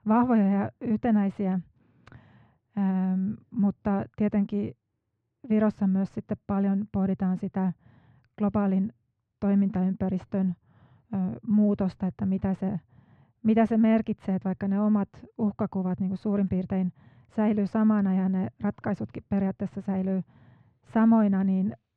vahvoja ja yhtenäisiä. Ää, mutta tietenkin Virossa myös sitten paljon pohditaan sitä, globaalin toimintaympäristön ö, muutosta, että mitä se, mitä se merkitsee, että vaikka ne omat uhkakuvat niin kuin suurin piirtein säilyy samana ja ne ratkaisutkin periaatteessa säilyy samoina, niin